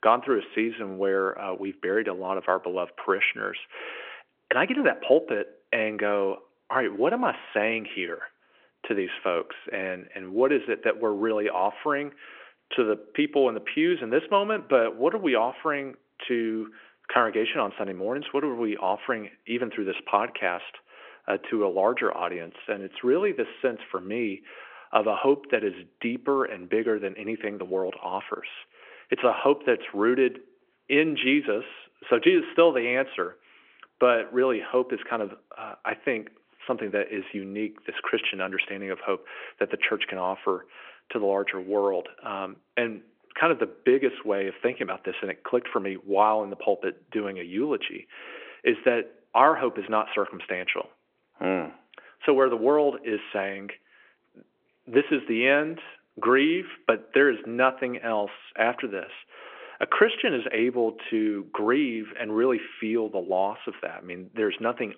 gone through a season where uh, we've buried a lot of our beloved parishioners, and I get in that pulpit and go, "All right, what am I saying here?" to these folks and and what is it that we're really offering to the people in the pews in this moment but what are we offering to congregation on Sunday mornings what are we offering even through this podcast uh, to a larger audience and it's really the sense for me of a hope that is deeper and bigger than anything the world offers it's a hope that's rooted in Jesus so Jesus is still the answer but really hope is kind of uh, I think Something that is unique, this Christian understanding of hope that the church can offer to the larger world. Um, and kind of the biggest way of thinking about this, and it clicked for me while in the pulpit doing a eulogy, is that our hope is not circumstantial. Hmm. So, where the world is saying, This is the end, grieve, but there is nothing else after this a christian is able to grieve and really feel the loss of that i mean there's nothing